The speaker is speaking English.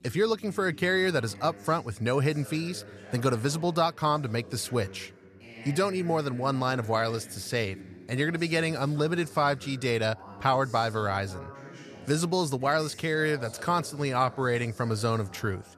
If you're looking for a carrier that is upfront with no hidden fees, then go to Visible.com to make the switch. You don't need more than one line of wireless to save. And you're going to be getting unlimited 5G data powered by Verizon. Visible is the wireless carrier that's constantly operating from a zone of truth.